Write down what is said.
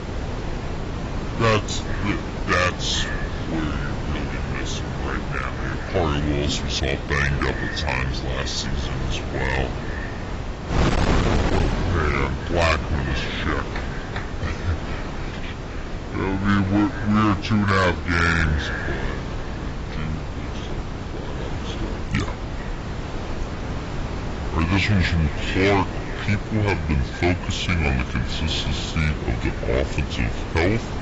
That's the, that's where you really miss him right now. You, Corey know, Willis, we saw banged up at times last season as well. Um, but man, Blackman is checked. I mean, we are two and a half games, but the dude looks like a flat-out stud. Yeah. All right, this one's from Clark. People have been focusing on the consistency of the offensive health.